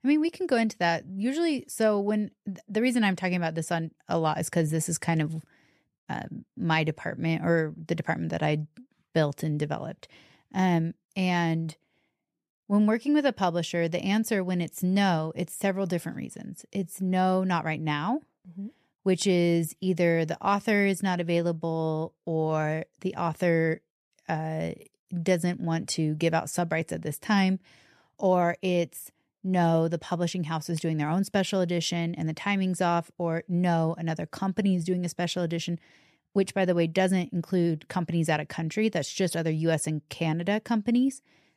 I mean, we can go into that usually. So when th- the reason I'm talking about this on a lot is because this is kind of uh, my department or the department that I built and developed, um, and when working with a publisher, the answer when it's no, it's several different reasons. It's no, not right now. Mm-hmm. Which is either the author is not available, or the author uh, doesn't want to give out subrights at this time, or it's no, the publishing house is doing their own special edition and the timings off, or no, another company is doing a special edition, which by the way doesn't include companies out of country. That's just other U.S. and Canada companies.